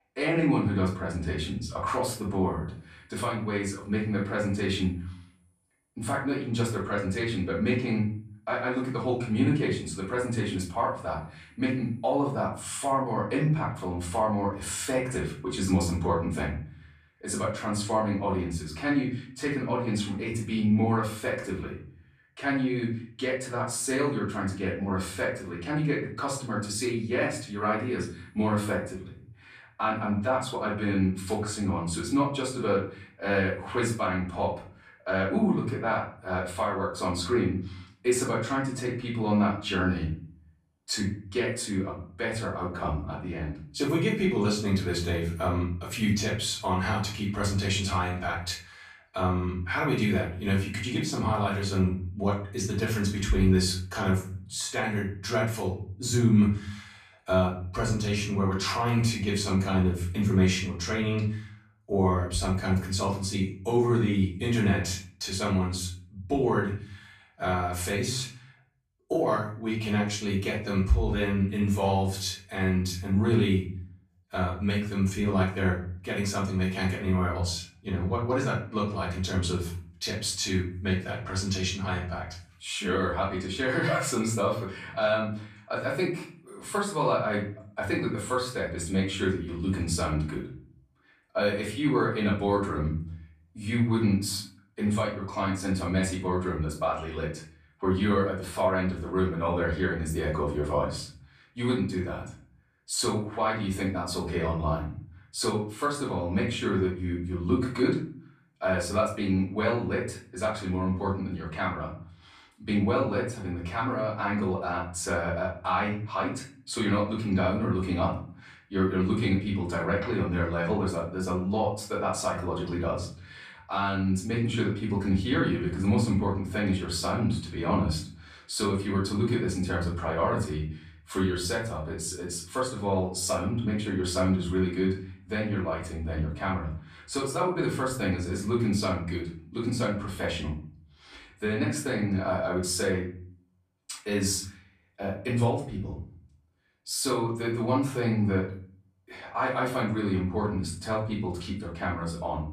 anyone who does presentations across the board, to find ways of making their presentation. In fact, not even just their presentation, but making. I look at the whole communication. So, the presentation is part of that, making all of that far more impactful and far more effective, which is the most important thing. It's about transforming audiences. Can you take an audience from A to B more effectively? Can you get to that sale you're trying to get more effectively? Can you get the customer to say yes to your ideas more effectively? And, and that's what I've been focusing on. So, it's not just about uh, whiz bang pop. Uh, ooh, look at that uh, fireworks on screen it's about trying to take people on that journey to get to a better outcome at the end so if we give people listening to this dave um, a few tips on how to keep presentations high impact um, how do we do that you know if you, could you give us some highlighters on what is the difference between this kind of standard dreadful zoom uh, presentation where we're trying to give some kind of information or training or some kind of consultancy over the internet to someone's board uh, face, or we can actually get them pulled in, involved, and and really uh, make them feel like they're getting something they can't get anywhere else. You know what? What does that look like in terms of tips to make that presentation high impact? Sure, happy to share some stuff. Um, I, I think first of all, I I think that the first step is to make sure that you look and sound good. Uh, if you were in a boardroom, you wouldn't. Invite your clients into a messy boardroom that's badly lit, where you're at the far end of the room and all they're hearing is the echo of your voice. You wouldn't do that. So, why do you think that's okay online? So, first of all, make sure that you, you look good. Uh, so, that's being well lit is actually more important than your camera. Being well lit, having the camera angle at uh, eye height, so you're not looking down or looking up. You're, you're looking at people directly on their level. There's a there's a lot that that psychologically does. And making sure that people can hear you because the most important thing is your sound, to be honest. So if you were to look at this in terms of priority for your setup, it's it's first of all, sound. Make sure your sound is really good. Then your lighting, then your camera. So, so that would be the first thing is, is look and sound good. Look and sound professional. The next thing I, I would say is uh, involve people. So the, the one thing that... I, I find really important is to tell people to keep their cameras on,